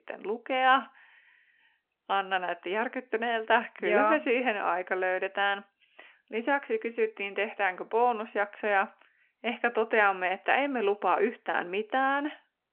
lukea. Anna näytti järkyttyneeltä, Kyllä Joo. Me siihen aika löydetään. Lisäksi kysyttiin, tehdäänkö bonusjaksoja, Ehkä toteamme, että emme lupaa yhtään mitään.